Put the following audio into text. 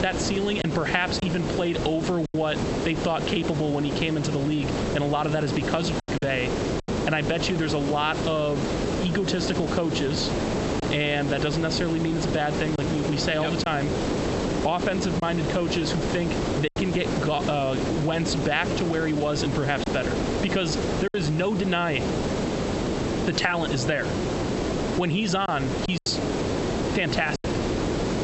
that ceiling and perhaps even played over what they thought capable when he came into the league. And a lot of that is because of McVeigh. And I bet you there's a lot of egotistical coaches, and that doesn't necessarily mean it's a bad thing, like we, we say all yep. the time offensive minded coaches who think they can get Go- uh, Wentz back to where he was and perhaps better because there is no denying the talent is there. When he's on, he's fantastic.